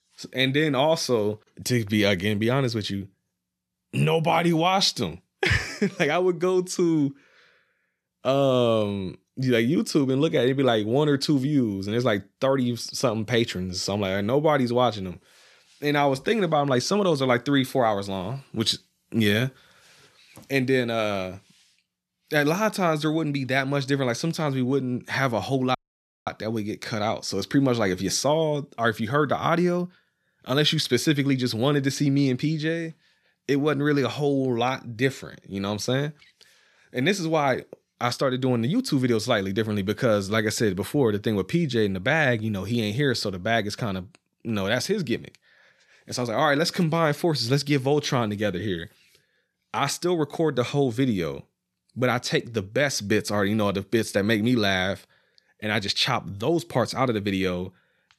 And then also, to be again, be honest with you, nobody watched them. like I would go to um like YouTube and look at it, would be like one or two views, and there's like 30 something patrons. So I'm like, nobody's watching them. And I was thinking about them, like some of those are like three, four hours long, which, yeah. And then uh, a lot of times there wouldn't be that much different. Like sometimes we wouldn't have a whole lot that would get cut out. So it's pretty much like if you saw or if you heard the audio, unless you specifically just wanted to see me and PJ, it wasn't really a whole lot different. You know what I'm saying? And this is why I started doing the YouTube video slightly differently because, like I said before, the thing with PJ in the bag, you know, he ain't here. So the bag is kind of, you know, that's his gimmick. And so I was like, all right, let's combine forces. Let's get Voltron together here. I still record the whole video, but I take the best bits already, you know, the bits that make me laugh. And I just chop those parts out of the video.